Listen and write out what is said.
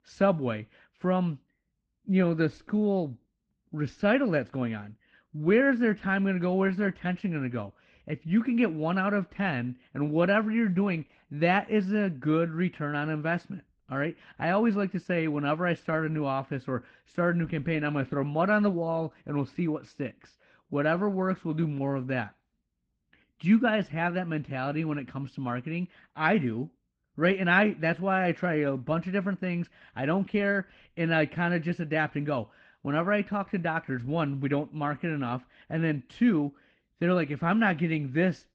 subway from you know the school recital that's going on where's their time going to go where's their attention going to go if you can get 1 out of 10 and whatever you're doing that is a good return on investment all right i always like to say whenever i start a new office or start a new campaign i'm going to throw mud on the wall and we'll see what sticks whatever works we'll do more of that do you guys have that mentality when it comes to marketing i do right and i that's why i try a bunch of different things i don't care and i kind of just adapt and go Whenever I talk to doctors, one, we don't market enough. And then two, they're like, if I'm not getting this